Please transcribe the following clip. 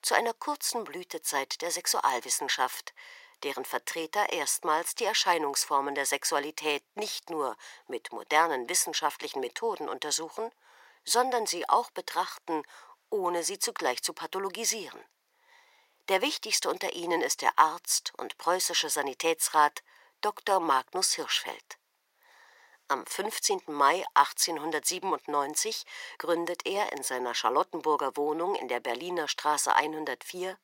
zu einer kurzen Blütezeit der Sexualwissenschaft, deren Vertreter erstmals die Erscheinungsformen der Sexualität nicht nur mit modernen wissenschaftlichen Methoden untersuchen, sondern sie auch betrachten, ohne sie zugleich zu pathologisieren. Der wichtigste unter ihnen ist der Arzt und preußische Sanitätsrat Dr. Magnus Hirschfeld. Am 15. Mai 1897 gründet er in seiner Charlottenburger Wohnung in der Berliner Straße 104,